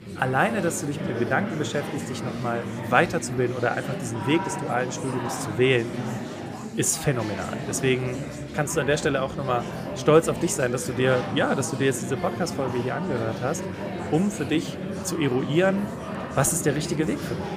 alleine, dass du dich mit dem Gedanken beschäftigst, dich nochmal weiterzubilden oder einfach diesen Weg des dualen Studiums zu wählen, ist phänomenal. Deswegen kannst du an der Stelle auch nochmal stolz auf dich sein, dass du dir ja, dass du dir jetzt diese Podcast-Folge hier angehört hast, um für dich zu eruieren, was ist der richtige Weg für